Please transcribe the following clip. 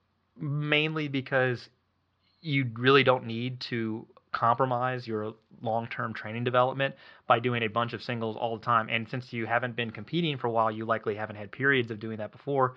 mainly because you really don't need to compromise your long-term training development by doing a bunch of singles all the time. And since you haven't been competing for a while, you likely haven't had periods of doing that before.